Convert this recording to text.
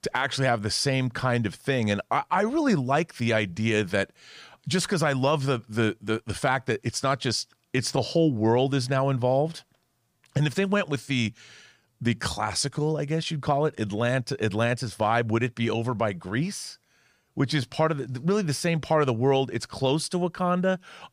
to actually have the same kind of thing. And I, I really like the idea that just because I love the, the, the, the fact that it's not just, it's the whole world is now involved. And if they went with the the classical, I guess you'd call it Atlanta Atlantis vibe, would it be over by Greece? Which is part of the, really the same part of the world. It's close to Wakanda.